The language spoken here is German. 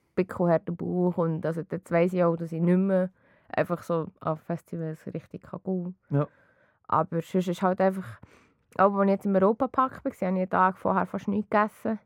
bisschen harte Bauch. Und also jetzt weiss ich auch, dass ich nicht mehr einfach so auf ein Festivals richtig gehen ja. Aber sonst ist es halt einfach... Auch als ich jetzt im Europapark war, habe ich einen Tag vorher fast gegessen.